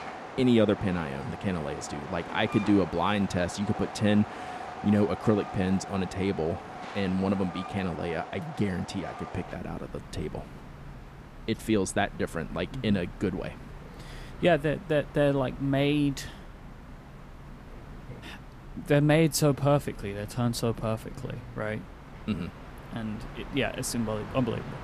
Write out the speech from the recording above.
any other pen I own. The Canaleas do. Like I could do a blind test. You could put 10, you know, acrylic pens on a table and one of them be Canalea. I guarantee I could pick that out of the table. It feels that different, like mm-hmm. in a good way. Yeah, that that they're, they're like made. They're made so perfectly. They're turned so perfectly, right? Mm-hmm. And it yeah, it's symbolic, unbelievable.